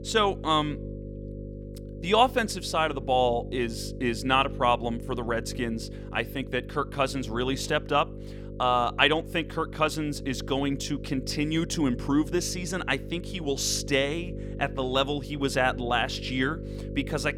So, um, the offensive side of the ball is is not a problem for the Redskins. I think that Kirk Cousins really stepped up. Uh, I don't think Kirk Cousins is going to continue to improve this season. I think he will stay at the level he was at last year because I